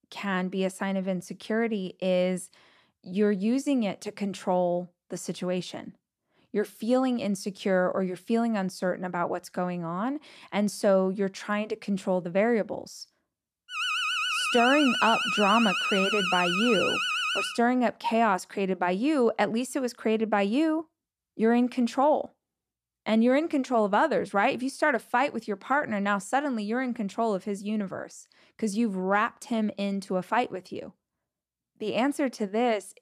Can be a sign of insecurity, is you're using it to control the situation. You're feeling insecure or you're feeling uncertain about what's going on. And so you're trying to control the variables. Stirring up drama created by you or stirring up chaos created by you, at least it was created by you, you're in control. And you're in control of others, right? If you start a fight with your partner, now suddenly you're in control of his universe because you've wrapped him into a fight with you. The answer to this